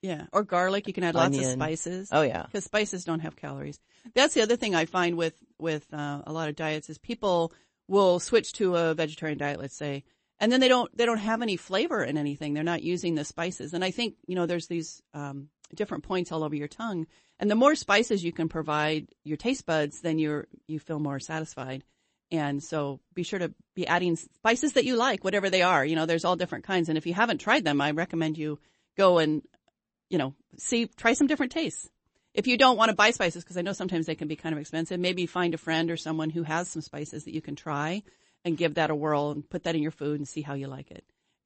Yeah, or garlic. You can add Onion. lots of spices. Oh yeah, because spices don't have calories. That's the other thing I find with with uh, a lot of diets is people will switch to a vegetarian diet, let's say, and then they don't they don't have any flavor in anything. They're not using the spices, and I think you know there's these um, different points all over your tongue, and the more spices you can provide your taste buds, then you are you feel more satisfied. And so be sure to be adding spices that you like, whatever they are. You know, there's all different kinds. And if you haven't tried them, I recommend you go and, you know, see, try some different tastes. If you don't want to buy spices, because I know sometimes they can be kind of expensive, maybe find a friend or someone who has some spices that you can try and give that a whirl and put that in your food and see how you like it.